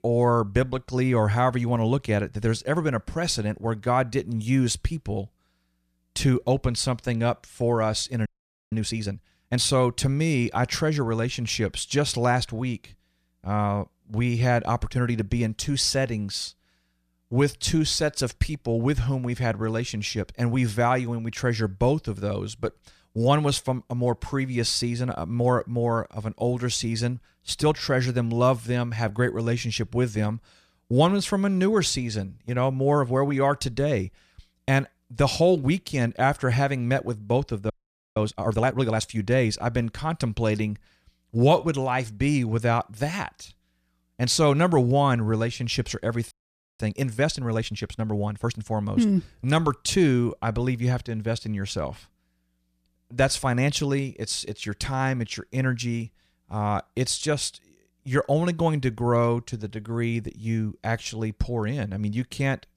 or biblically or however you want to look at it that there's ever been a precedent where God didn't use people. To open something up for us in a new season, and so to me, I treasure relationships. Just last week, uh, we had opportunity to be in two settings with two sets of people with whom we've had relationship, and we value and we treasure both of those. But one was from a more previous season, a more more of an older season. Still treasure them, love them, have great relationship with them. One was from a newer season, you know, more of where we are today, and. The whole weekend, after having met with both of those, or the la- really the last few days, I've been contemplating what would life be without that. And so, number one, relationships are everything. Invest in relationships, number one, first and foremost. Hmm. Number two, I believe you have to invest in yourself. That's financially. It's it's your time. It's your energy. Uh, it's just you're only going to grow to the degree that you actually pour in i mean you can't